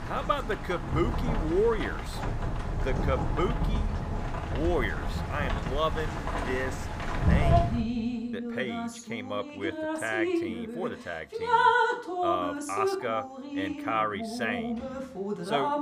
How about the Kabuki Warriors? The Kabuki Warriors. I am loving this name that Paige came up with the tag team for the tag team. Of Asuka and Kyrie Sane. So,